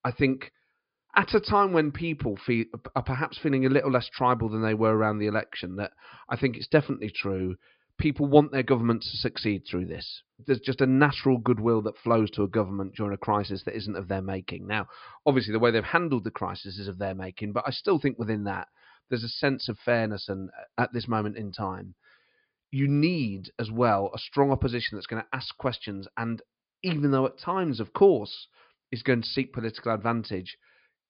I think at a time when people feel, are perhaps feeling a little less tribal than they were around the election, that I think it's definitely true. People want their government to succeed through this. There's just a natural goodwill that flows to a government during a crisis that isn't of their making. Now, obviously, the way they've handled the crisis is of their making. But I still think within that, there's a sense of fairness. And at this moment in time, you need as well a strong opposition that's going to ask questions. And even though at times, of course, is going to seek political advantage,